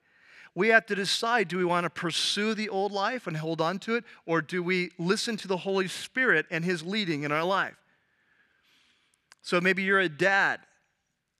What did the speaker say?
we have to decide do we want to pursue the old life and hold on to it, or do we listen to the Holy Spirit and his leading in our life? So maybe you're a dad